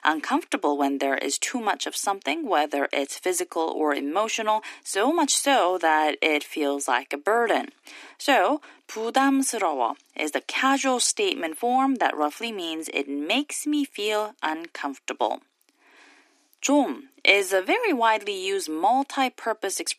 uncomfortable when there is too much of something, whether it's physical or emotional, so much so that it feels like a burden. So, 부담스러워 is the casual statement form that roughly means it makes me feel uncomfortable. 좀 is a very widely used multi-purpose